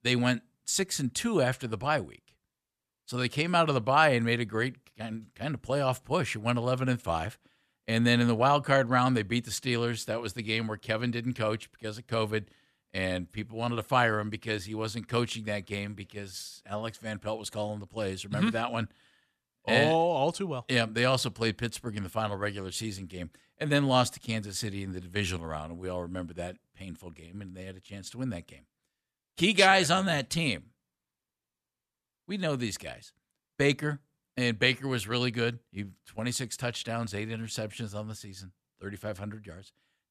they went 6 and 2 after the bye week so they came out of the bye and made a great kind of playoff push it went 11 and 5 and then in the wild card round they beat the steelers that was the game where kevin didn't coach because of covid and people wanted to fire him because he wasn't coaching that game because Alex Van Pelt was calling the plays. Remember mm-hmm. that one? Oh, all too well. Yeah. They also played Pittsburgh in the final regular season game, and then lost to Kansas City in the divisional round. And we all remember that painful game. And they had a chance to win that game. Key guys on that team. We know these guys. Baker and Baker was really good. He had 26 touchdowns, eight interceptions on the season, 3,500 yards.